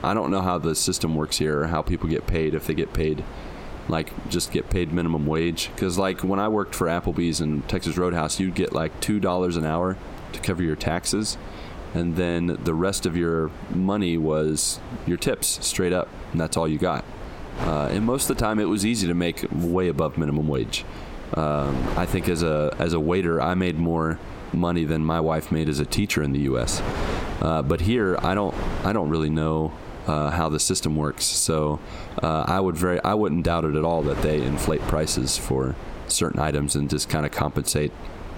I don't know how the system works here, or how people get paid. If they get paid, like just get paid minimum wage, because like when I worked for Applebee's and Texas Roadhouse, you'd get like two dollars an hour to cover your taxes, and then the rest of your money was your tips straight up, and that's all you got. Uh, and most of the time, it was easy to make way above minimum wage. Um, I think as a as a waiter, I made more money than my wife made as a teacher in the U.S. Uh, but here, I don't I don't really know uh, how the system works. So uh, I would very I wouldn't doubt it at all that they inflate prices for certain items and just kind of compensate